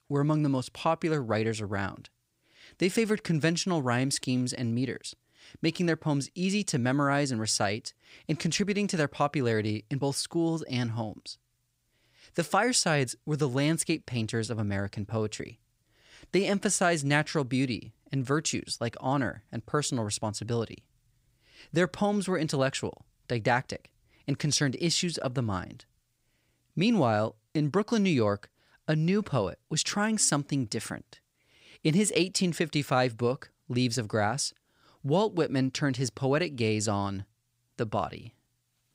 were among the most popular writers around. They favored conventional rhyme schemes and meters. Making their poems easy to memorize and recite, and contributing to their popularity in both schools and homes. The Firesides were the landscape painters of American poetry. They emphasized natural beauty and virtues like honor and personal responsibility. Their poems were intellectual, didactic, and concerned issues of the mind. Meanwhile, in Brooklyn, New York, a new poet was trying something different. In his 1855 book, Leaves of Grass, Walt Whitman turned his poetic gaze on the body.